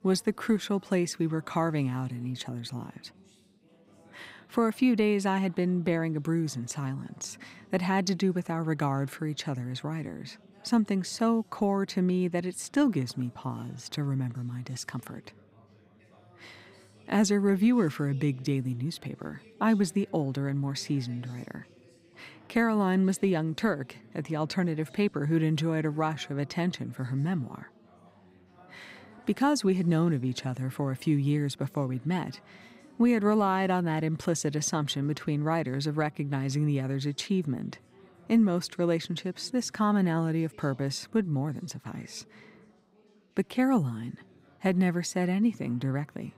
was the crucial place we were carving out in each other's lives. For a few days I had been bearing a bruise in silence that had to do with our regard for each other as writers, something so core to me that it still gives me pause to remember my discomfort. As a reviewer for a big daily newspaper, I was the older and more seasoned writer. Caroline was the young Turk at the alternative paper who'd enjoyed a rush of attention for her memoir. Because we had known of each other for a few years before we'd met, we had relied on that implicit assumption between writers of recognizing the other's achievement. In most relationships, this commonality of purpose would more than suffice. But Caroline had never said anything directly